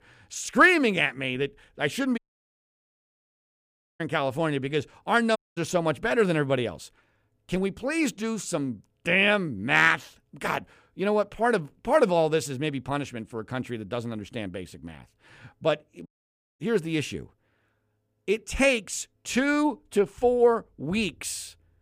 screaming at me that I shouldn't be here in California because our numbers are so much better than everybody else. Can we please do some damn math? God. You know what part of part of all this is maybe punishment for a country that doesn't understand basic math. But the here's the issue. It takes 2 to 4 weeks.